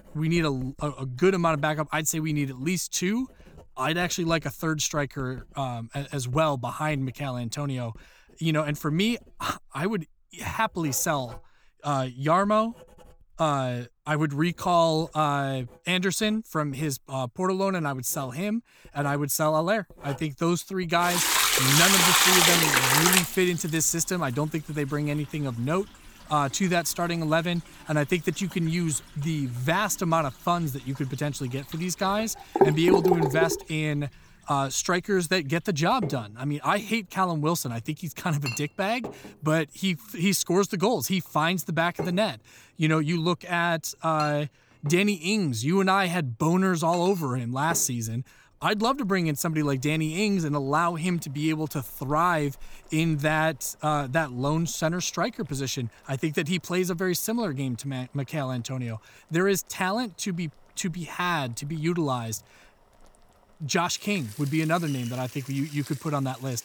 we need a, a good amount of backup i'd say we need at least two i'd actually like a third striker um, as well behind mikel antonio you know and for me i would happily sell uh, yarmo uh, I would recall uh, Anderson from his uh, portal loan and I would sell him, and I would sell Alaire. I think those three guys, none of the three of them really fit into this system. I don't think that they bring anything of note uh, to that starting eleven. And I think that you can use the vast amount of funds that you could potentially get for these guys and be able to invest in, uh, strikers that get the job done. I mean, I hate Callum Wilson. I think he's kind of a dickbag, but he he scores the goals. He finds the back of the net. You know, you look at uh Danny Ings. You and I had boners all over him last season. I'd love to bring in somebody like Danny Ings and allow him to be able to thrive in that uh that lone center striker position. I think that he plays a very similar game to Mikhail Antonio. There is talent to be to be had, to be utilized. Josh King would be another name that I think you, you could put on that list,